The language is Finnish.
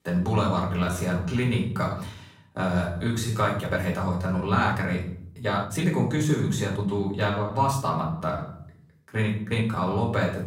Boulevardilla sijainnut klinikka, Ö, yksi kaikkia perheitä hoitanut lääkäri. Ja silti kun kysymyksiä tuntuu jäävän vastaamatta, klinikka on